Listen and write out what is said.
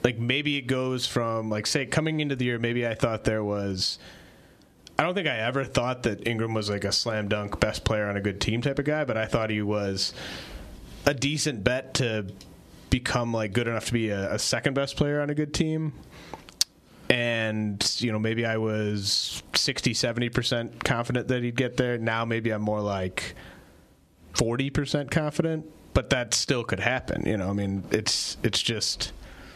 like maybe it goes from like say coming into the year maybe i thought there was i don't think i ever thought that ingram was like a slam dunk best player on a good team type of guy but i thought he was a decent bet to become like good enough to be a, a second best player on a good team and you know maybe I was sixty seventy percent confident that he'd get there. Now maybe I'm more like forty percent confident, but that still could happen. You know, I mean it's it's just